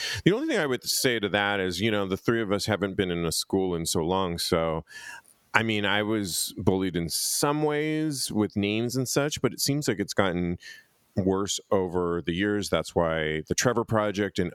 the only thing I would say to that is, you know, the three of us haven't been in a school in so long. So, I mean, I was bullied in some ways with names and such, but it seems like it's gotten worse over the years that's why the Trevor project and